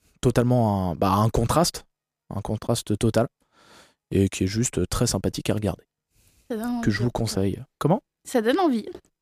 totalement un, bah, un contraste un contraste total et qui est juste très sympathique à regarder ça donne envie. que je vous conseille comment ça donne envie